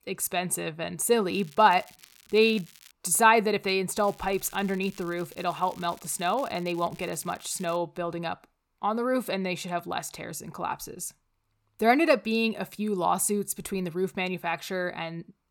expensive and silly, but they decide that if they install pipes underneath the roof, it'll help melt the snow and they won't get as much snow building up on the roof and they should have less tears and collapses. There ended up being a few lawsuits between the roof manufacturer and